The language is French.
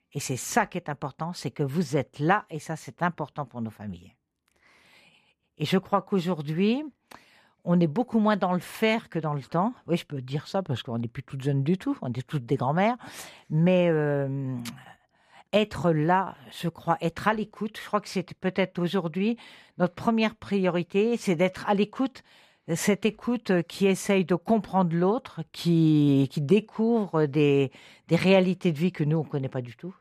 Et c'est ça qui est important, c'est que vous êtes là, et ça c'est important pour nos familles. Et je crois qu'aujourd'hui, on est beaucoup moins dans le faire que dans le temps. Oui, je peux dire ça parce qu'on n'est plus toutes jeunes du tout, on est toutes des grand-mères, mais euh, être là, je crois, être à l'écoute, je crois que c'est peut-être aujourd'hui notre première priorité, c'est d'être à l'écoute. Cette écoute qui essaye de comprendre l'autre, qui, qui découvre des, des réalités de vie que nous on connaît pas du tout,